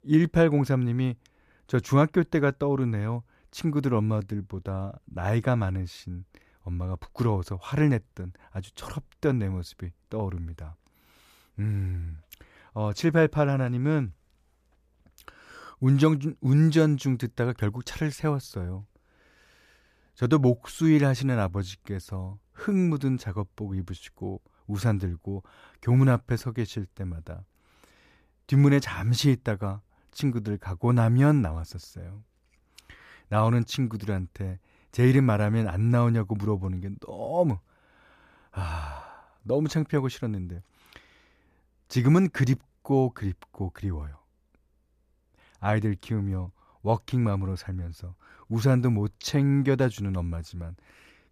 예. 1803님이 저 중학교 때가 떠오르네요. 친구들 엄마들보다 나이가 많으신 엄마가 부끄러워서 화를 냈던 아주 철없던 내 모습이 떠오릅니다. 음, 어, 788 하나님은 운전 중, 운전 중 듣다가 결국 차를 세웠어요. 저도 목수일 하시는 아버지께서 흙 묻은 작업복 입으시고 우산 들고 교문 앞에 서 계실 때마다 뒷문에 잠시 있다가 친구들 가고 나면 나왔었어요. 나오는 친구들한테 제 이름 말하면 안 나오냐고 물어보는 게 너무, 아, 너무 창피하고 싫었는데, 지금은 그립고 그립고 그리워요. 아이들 키우며 워킹맘으로 살면서 우산도 못 챙겨다 주는 엄마지만,